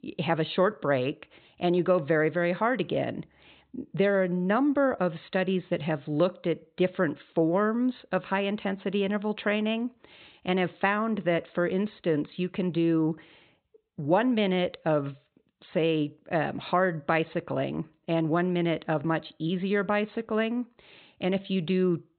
have a short break and you go very, very hard again. There are a number of studies that have looked at different forms of high intensity interval training and have found that, for instance, you can do one minute of, say, um, hard bicycling and one minute of much easier bicycling. And if you do